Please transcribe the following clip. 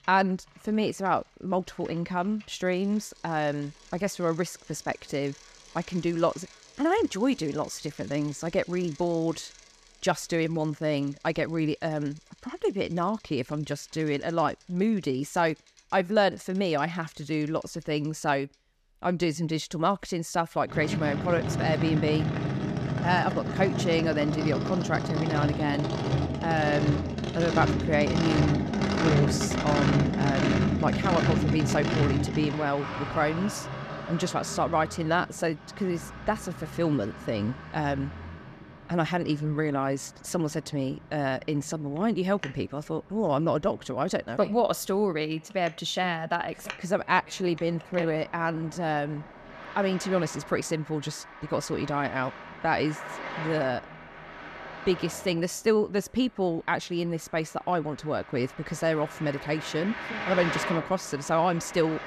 and for me, it's about multiple income streams. Um, I guess from a risk perspective, I can do lots, of, and I enjoy doing lots of different things. I get really bored just doing one thing. I get really um, probably a bit narky if I'm just doing a like moody. So I've learned for me, I have to do lots of things. So I'm doing some digital marketing stuff, like creating yeah. my own products for Airbnb. Uh, I've got the coaching. I then do the old contract every now and again. Um, and I'm about to create a new course on um, like how I've gone from being so poorly to being well with Crohn's. I'm just about to start writing that. So, because that's a fulfillment thing. Um, and I hadn't even realized someone said to me uh, in summer, Why aren't you helping people? I thought, Oh, I'm not a doctor. I don't know. But what a story to be able to share that because ex- I've actually been through yeah. it. And um, I mean, to be honest, it's pretty simple. Just you've got to sort your diet out that is the biggest thing there's still there's people actually in this space that i want to work with because they're off medication yeah. and i've only just come across them so i'm still